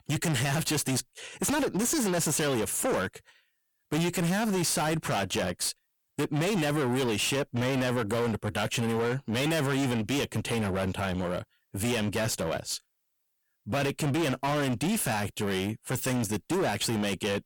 you can have just these, it's not, a, this isn't necessarily a fork. But you can have these side projects that may never really ship, may never go into production anywhere, may never even be a container runtime or a VM guest OS. But it can be an R and D factory for things that do actually make it